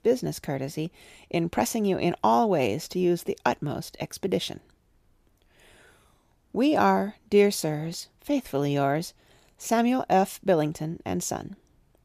business courtesy in pressing you in all ways to use the utmost expedition. We are, dear Sirs, faithfully yours, Samuel F. Billington and Son